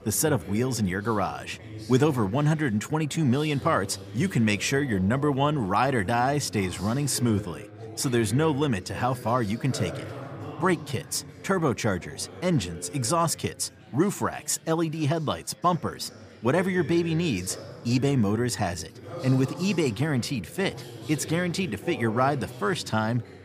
the set of wheels in your garage. With over 122 million parts, you can make sure your number one ride or die stays running smoothly, so there's no limit to how far you can take it. Brake kits, turbochargers, engines, exhaust kits, roof racks, LED headlights, bumpers, whatever your baby needs, eBay Motors has it. And with eBay Guaranteed Fit, it's guaranteed to fit your ride the first time,